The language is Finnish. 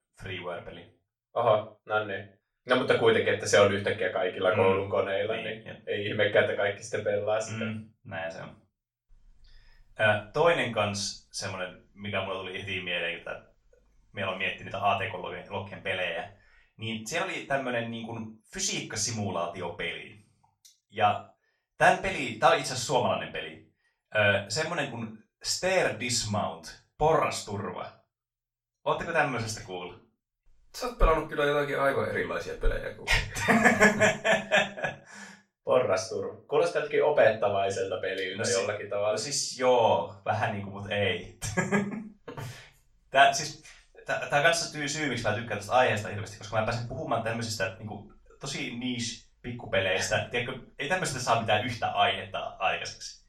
freeware-peli. Oho, no, niin. no mutta kuitenkin, että se on yhtäkkiä kaikilla mm. koulun koneilla, niin, niin ei ihmekään, että kaikki sitten pelaa sitä. Mm. Näin se on. Ö, toinen kans, semmoinen, mikä mulle tuli heti mieleen, että meillä on miettinyt niitä atk pelejä, niin siellä oli tämmöinen niin fysiikkasimulaatiopeli. Ja tämän peli, tämä oli itse suomalainen peli, öö, semmoinen kuin Stair Dismount, porrasturva. Oletteko tämmöisestä kuullut? Sat Sä oot pelannut kyllä jotakin aivan erilaisia pelejä kuin... Porrasturva. Kuulostaa jotenkin opettavaiselta peliltä no, si- jollakin tavalla. No siis joo, vähän niin kuin, mutta ei. tämä siis, on kanssa syy, miksi mä tykkään tästä aiheesta hirveästi, koska mä pääsen puhumaan tämmöisistä niin kuin, tosi niche pikkupeleistä. ei tämmöistä saa mitään yhtä aihetta aikaiseksi.